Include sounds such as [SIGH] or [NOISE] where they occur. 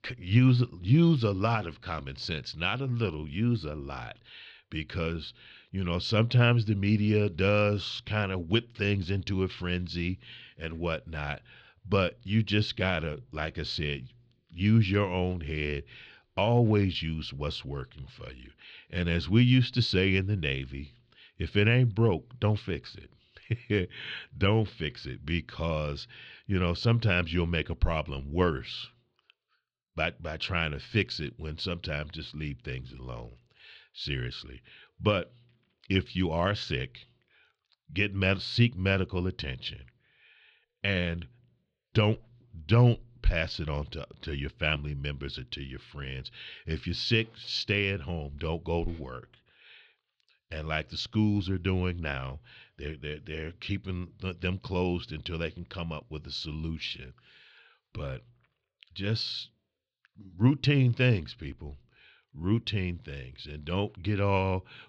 Use, use a lot of common sense, not a little. Use a lot. Because, you know, sometimes the media does kind of whip things into a frenzy and whatnot. But you just got to, like I said, use your own head. Always use what's working for you. And as we used to say in the Navy, if it ain't broke, don't fix it. [LAUGHS] don't fix it because you know sometimes you'll make a problem worse by, by trying to fix it when sometimes just leave things alone, seriously. But if you are sick, get med- seek medical attention and don't don't pass it on to, to your family members or to your friends. If you're sick, stay at home, don't go to work. And like the schools are doing now, they're, they're they're keeping them closed until they can come up with a solution. But just routine things, people routine things and don't get all